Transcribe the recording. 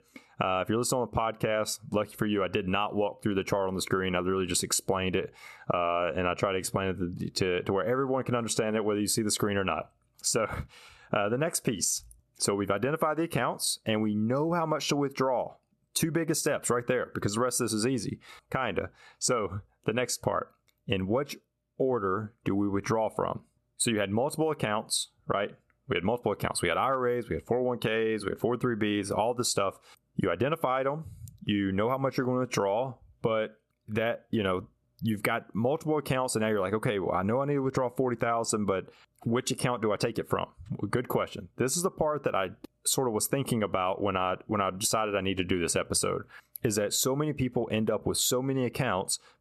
Uh, if you're listening on the podcast, lucky for you, I did not walk through the chart on the screen. I really just explained it, uh, and I try to explain it to, to, to where everyone can understand it, whether you see the screen or not. So, uh, the next piece. So, we've identified the accounts and we know how much to withdraw. Two biggest steps right there because the rest of this is easy, kind of. So, the next part in which order do we withdraw from? So, you had multiple accounts, right? We had multiple accounts. We had IRAs, we had 401ks, we had 403bs, all this stuff. You identified them. You know how much you're going to withdraw, but that, you know, you've got multiple accounts and now you're like, okay, well, I know I need to withdraw 40,000, but which account do I take it from? Good question. This is the part that I sort of was thinking about when I when I decided I need to do this episode is that so many people end up with so many accounts,